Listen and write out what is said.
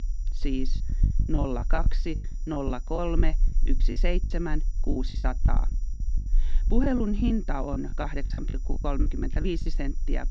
siis 020317600. Puhelun hinta on 8,35 senttiä